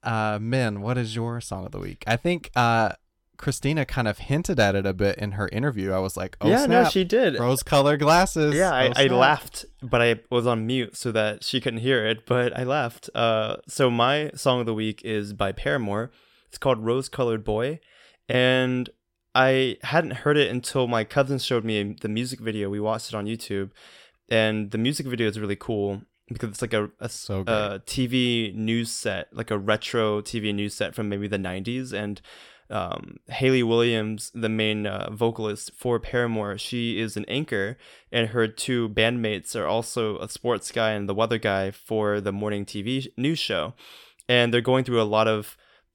uh, men, what is your song of the week? I think uh, Christina kind of hinted at it a bit in her interview. I was like, oh, yeah, snap. no, she did. Rose color glasses. Yeah, oh, I, I laughed, but I was on mute so that she couldn't hear it, but I laughed. Uh, so, my song of the week is by Paramore. It's called Rose Colored Boy. And I hadn't heard it until my cousin showed me the music video. We watched it on YouTube. And the music video is really cool because it's like a, a, so a TV news set, like a retro TV news set from maybe the 90s. And um, Haley Williams, the main uh, vocalist for Paramore, she is an anchor. And her two bandmates are also a sports guy and the weather guy for the morning TV news show. And they're going through a lot of.